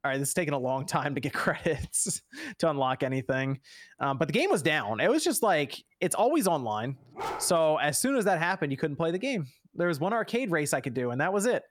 right, this is taking a long time to get credits to unlock anything. Um, but the game was down. It was just, like, it's always online. So as soon as that happened, you couldn't play the game. There was one arcade race I could do, and that was it.